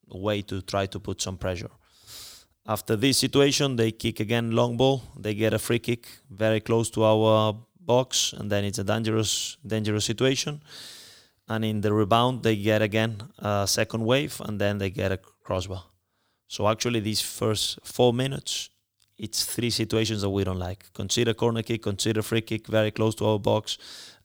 way to try to put some pressure after this situation they kick again long ball, they get a free kick very close to our box and then it's a dangerous, dangerous situation. And in the rebound they get again a second wave and then they get a crossbar. So actually these first four minutes, it's three situations that we don't like. Consider corner kick, consider free kick very close to our box